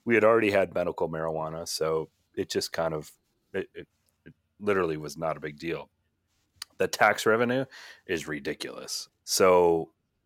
We had already had medical marijuana. So, it just kind of, it, it, it literally was not a big deal. The tax revenue is ridiculous, so